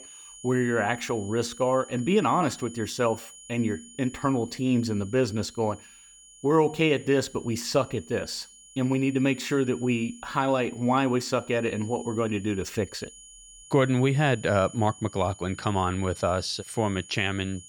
where your actual risks are, and being honest with yourself and your internal teams in the business going, we're okay at this, but we suck at this. And we need to make sure that we highlight why we suck at it and what we're going to do to fix it. Gordon, we had uh, Mark McLaughlin come on with us, former chairman,